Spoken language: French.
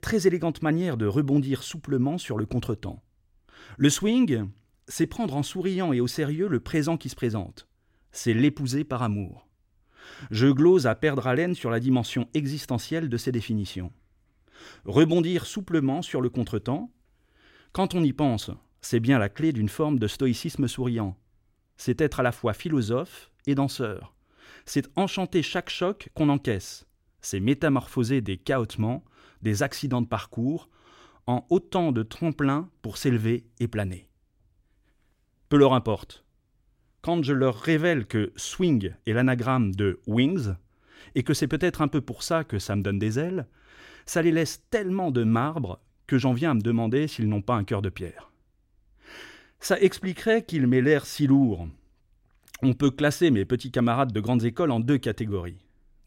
très élégante manière de rebondir souplement sur le contretemps. Le swing, c'est prendre en souriant et au sérieux le présent qui se présente. C'est l'épouser par amour. Je glose à perdre haleine sur la dimension existentielle de ces définitions. Rebondir souplement sur le contretemps, quand on y pense, c'est bien la clé d'une forme de stoïcisme souriant. C'est être à la fois philosophe et danseur c'est enchanter chaque choc qu'on encaisse, c'est métamorphoser des chaotements, des accidents de parcours, en autant de tremplins pour s'élever et planer. Peu leur importe. Quand je leur révèle que swing est l'anagramme de wings, et que c'est peut-être un peu pour ça que ça me donne des ailes, ça les laisse tellement de marbre que j'en viens à me demander s'ils n'ont pas un cœur de pierre. Ça expliquerait qu'il met l'air si lourd. On peut classer mes petits camarades de grandes écoles en deux catégories.